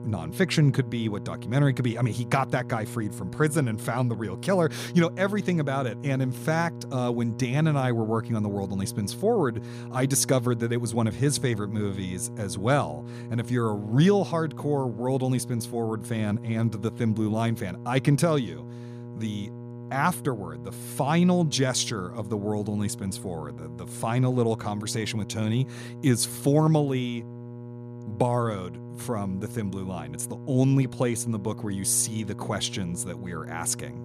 nonfiction could be, what documentary could be. I mean, he got that guy freed from prison and found the real killer, you know, everything about it. And in fact, uh, when Dan and I were working on the World Only Spins Forward, I discovered that it was one of his favorite movies as well. And if you're a real hardcore World Only Spins Forward fan and the Thin Blue Line fan, I can tell you the Afterward, the final gesture of The World Only Spins Forward, the, the final little conversation with Tony is formally borrowed from The Thin Blue Line. It's the only place in the book where you see the questions that we are asking